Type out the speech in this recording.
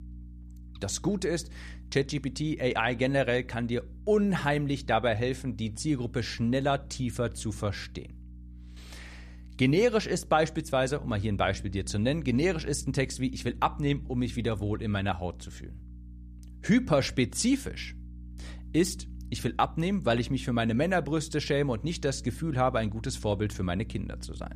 Das Gute ist, ChatGPT, AI generell kann dir unheimlich dabei helfen, die Zielgruppe schneller, tiefer zu verstehen. Generisch ist beispielsweise, um mal hier ein Beispiel dir zu nennen, generisch ist ein Text wie ich will abnehmen, um mich wieder wohl in meiner Haut zu fühlen. Hyperspezifisch ist ich will abnehmen, weil ich mich für meine Männerbrüste schäme und nicht das Gefühl habe, ein gutes Vorbild für meine Kinder zu